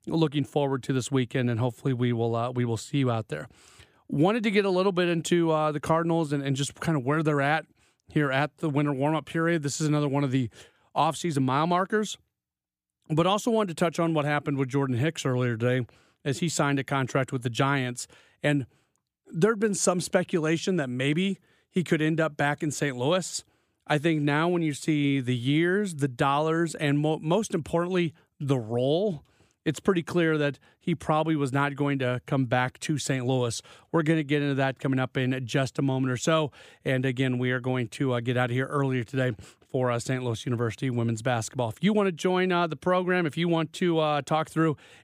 looking forward to this weekend, and hopefully we will uh, we will see you out there. Wanted to get a little bit into uh, the Cardinals and, and just kind of where they're at here at the winter warm up period. This is another one of the off season mile markers, but also wanted to touch on what happened with Jordan Hicks earlier today, as he signed a contract with the Giants and. There'd been some speculation that maybe he could end up back in St. Louis. I think now, when you see the years, the dollars, and mo- most importantly, the role, it's pretty clear that. He probably was not going to come back to St. Louis. We're going to get into that coming up in just a moment or so. And again, we are going to uh, get out of here earlier today for uh, St. Louis University women's basketball. If you want to join uh, the program, if you want to uh, talk through